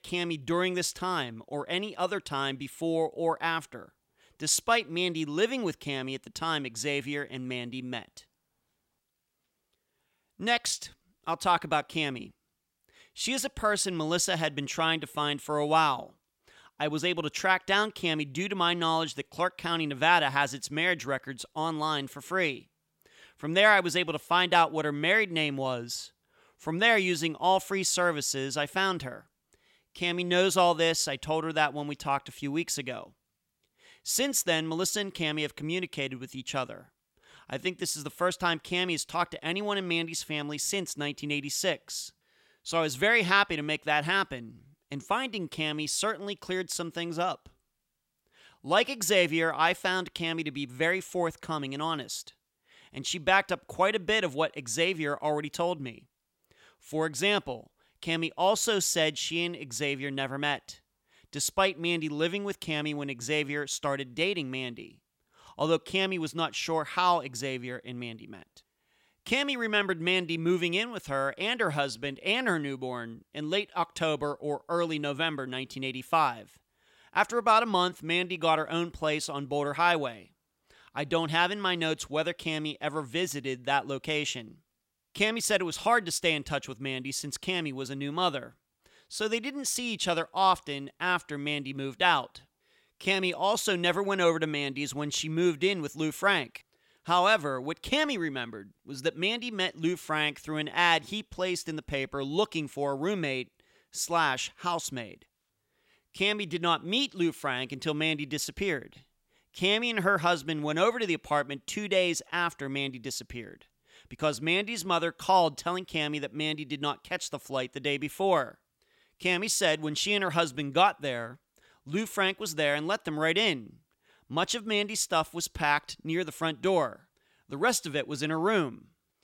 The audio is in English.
cami during this time or any other time before or after despite mandy living with cami at the time xavier and mandy met next i'll talk about cami she is a person melissa had been trying to find for a while i was able to track down cami due to my knowledge that clark county nevada has its marriage records online for free from there i was able to find out what her married name was from there using all free services i found her cami knows all this i told her that when we talked a few weeks ago since then melissa and cami have communicated with each other i think this is the first time cami has talked to anyone in mandy's family since 1986 so i was very happy to make that happen and finding cami certainly cleared some things up like xavier i found cami to be very forthcoming and honest and she backed up quite a bit of what Xavier already told me. For example, Cammie also said she and Xavier never met, despite Mandy living with Cammie when Xavier started dating Mandy, although Cammie was not sure how Xavier and Mandy met. Cammie remembered Mandy moving in with her and her husband and her newborn in late October or early November 1985. After about a month, Mandy got her own place on Boulder Highway. I don't have in my notes whether Cammy ever visited that location. Cammy said it was hard to stay in touch with Mandy since Cammie was a new mother. So they didn't see each other often after Mandy moved out. Cammy also never went over to Mandy's when she moved in with Lou Frank. However, what Cammie remembered was that Mandy met Lou Frank through an ad he placed in the paper looking for a roommate slash housemaid. Cammy did not meet Lou Frank until Mandy disappeared. Cammy and her husband went over to the apartment two days after Mandy disappeared, because Mandy's mother called telling Cammy that Mandy did not catch the flight the day before. Cammy said when she and her husband got there, Lou Frank was there and let them right in. Much of Mandy's stuff was packed near the front door. The rest of it was in her room.